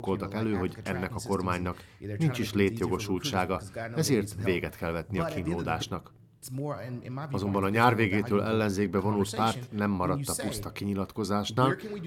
elő, hogy ennek a kormánynak nincs is létjogosultsága, ezért véget kell vetni a kínlódásnak. Azonban a nyár végétől ellenzékbe vonult párt nem maradt a puszta kinyilatkozásnál,